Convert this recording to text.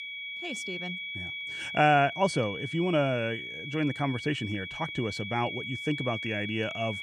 Hey, Stephen. Yeah. Uh, also, if you want to join the conversation here, talk to us about what you think about the idea of